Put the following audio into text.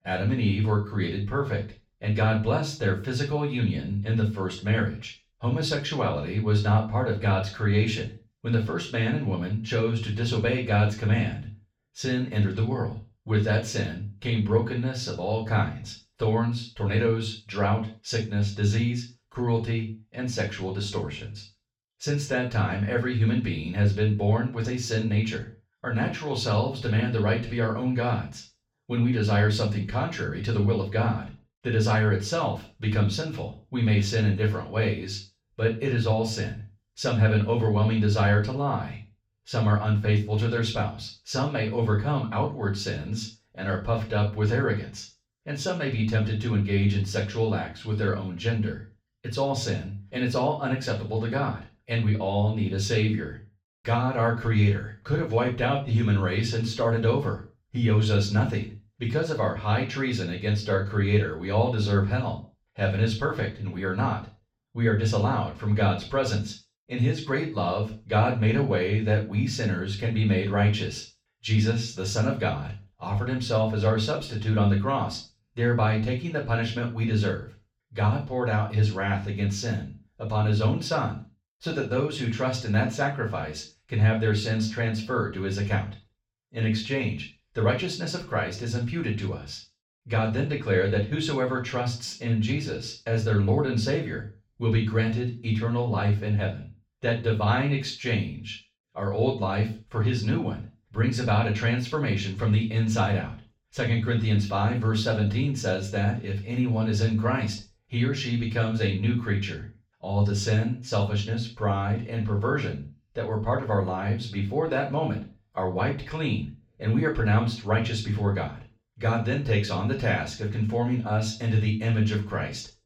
Adam and Eve were created perfect, and God blessed their physical union in the first marriage. Homosexuality was not part of God's creation. When the first man and woman chose to disobey God's command, sin entered the world. With that sin came brokenness of all kinds thorns, tornadoes, drought, sickness, disease, cruelty. And sexual distortions. Since that time, every human being has been born with a sin nature. Our natural selves demand the right to be our own gods. When we desire something contrary to the will of God, the desire itself becomes sinful. We may sin in different ways, but it is all sin. Some have an overwhelming desire to lie. Some are unfaithful to their spouse. Some may overcome outward sins and are puffed up with arrogance. And some may be tempted to engage in sexual acts with their own gender. It's all sin, and it's all unacceptable to God, and we all need a Savior. God, our Creator, could have wiped out the human race and started over. He owes us nothing. Because of our high treason against our Creator, we all deserve hell. Heaven is perfect, and we are not. We are disallowed from God's presence. In His great love, God made a way that we sinners can be made righteous. Jesus, the Son of God, offered Himself as our substitute on the cross, thereby taking the punishment we deserve. God poured out his wrath against sin upon his own Son, so that those who trust in that sacrifice can have their sins transferred to his account. In exchange, the righteousness of Christ is imputed to us. God then declared that whosoever trusts in Jesus as their Lord and Savior will be granted eternal life in heaven. That divine exchange, our old life for his new one, brings about a transformation from the inside out. 2 Corinthians 5, verse 17 says that if anyone is in Christ, he or she becomes a new creature. All the sin, selfishness, pride, and perversion that were part of our lives before that moment are wiped clean, and we are pronounced righteous before God. God then takes on the task of conforming us into the image of Christ.